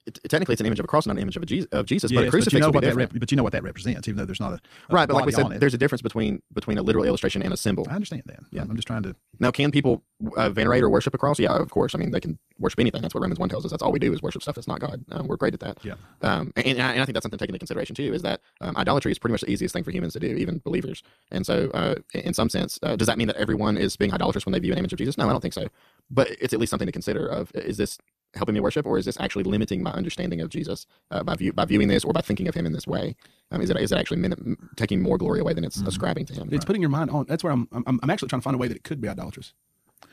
it, it, technically it's an image of a cross and not an image of a Jesus of Jesus, yes, but a crucifix but you know would be what different, that rep- but you know what that represents even though there's not a, a Right, but a body like we said, there's a difference between between a literal illustration and a symbol. I understand that. Yeah. I'm, I'm just trying to Now can people uh, venerate or worship a cross yeah of course i mean they can worship anything that's what Romans one tells us that's all we do is worship stuff that's not god um we're great at that yeah um and and I, and I think that's something to take into consideration too is that um idolatry is pretty much the easiest thing for humans to do even believers and so uh in some sense uh does that mean that everyone is being idolatrous when they view an image of jesus no i don't think so but it's at least something to consider of is this helping me worship or is this actually limiting my understanding of jesus uh, by, view, by viewing this or by thinking of him in this way um, is, it, is it actually men, taking more glory away than it's mm-hmm. ascribing to him it's right. putting your mind on that's where I'm, I'm i'm i'm actually trying to find a way that it could be idolatrous